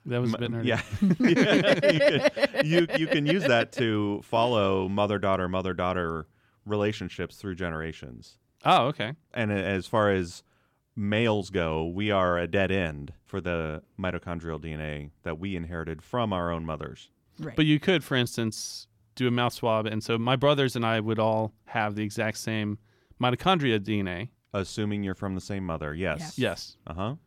That was M- a bit nerdy. Yeah. yeah you, can, you you can use that to follow mother-daughter mother-daughter relationships through generations. Oh, okay. And as far as males go we are a dead end for the mitochondrial DNA that we inherited from our own mothers right. but you could for instance do a mouth swab and so my brothers and i would all have the exact same mitochondrial DNA assuming you're from the same mother yes. yes yes uh-huh